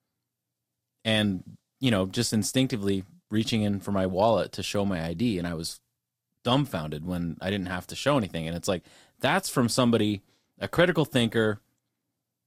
and you know just instinctively reaching in for my wallet to show my ID and I was dumbfounded when I didn't have to show anything and it's like that's from somebody a critical thinker